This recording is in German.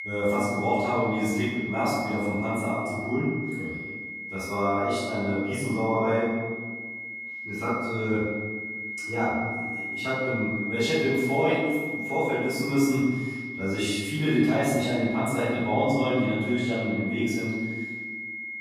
äh, fast gebraucht habe, um dieses Liquid Mask wieder vom Panzer abzupulen. Das war echt eine Riesensauerei. Es hat äh, ja, ich im, oder ich hätte im, Vor, im Vorfeld wissen müssen, dass ich viele Details nicht an den Panzer hätte bauen sollen, die natürlich dann im Weg sind.